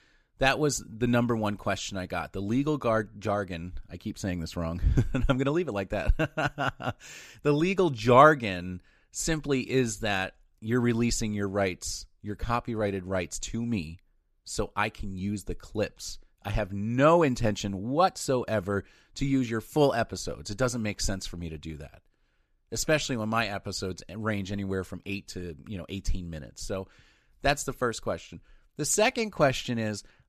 That was the number 1 question I got. The legal guard jargon. I keep saying this wrong. and I'm going to leave it like that. the legal jargon simply is that you're releasing your rights, your copyrighted rights to me so I can use the clips. I have no intention whatsoever to use your full episodes. It doesn't make sense for me to do that. Especially when my episodes range anywhere from 8 to, you know, 18 minutes. So that's the first question. The second question is